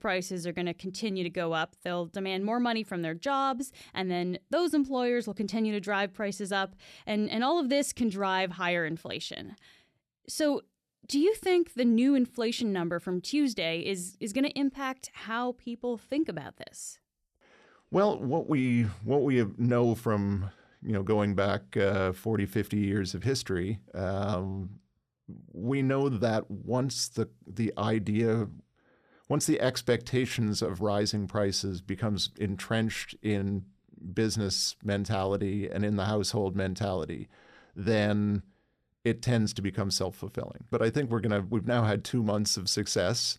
prices are going to continue to go up, they'll demand more money from their jobs. And then those employers will continue to drive prices up. And, and all of this can drive higher inflation. So do you think the new inflation number from Tuesday is is going to impact how people think about this? Well, what we what we know from, you know, going back uh 40, 50 years of history, um, we know that once the the idea once the expectations of rising prices becomes entrenched in business mentality and in the household mentality, then it tends to become self-fulfilling, but I think we're gonna. We've now had two months of success.